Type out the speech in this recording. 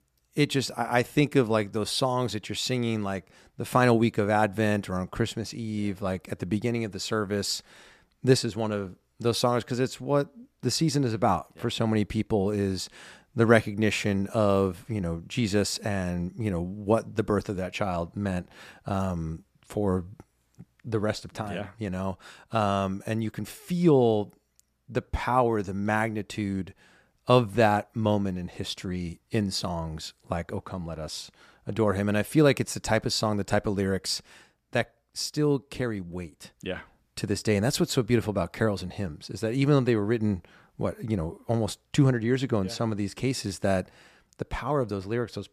it just i think of like those songs that you're singing like the final week of advent or on christmas eve like at the beginning of the service this is one of those songs because it's what the season is about yeah. for so many people is the recognition of you know jesus and you know what the birth of that child meant um, for the rest of time yeah. you know um, and you can feel the power the magnitude of that moment in history, in songs like "Oh, come, let us adore Him," and I feel like it's the type of song, the type of lyrics, that still carry weight, yeah, to this day. And that's what's so beautiful about carols and hymns is that even though they were written, what you know, almost two hundred years ago, in yeah. some of these cases, that the power of those lyrics, those